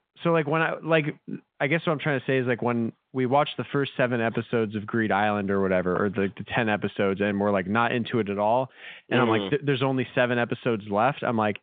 so like when i like i guess what i'm trying to say is like when we watched the first seven episodes of greed island or whatever or the, the ten episodes and we're like not into it at all and mm-hmm. i'm like there's only seven episodes left i'm like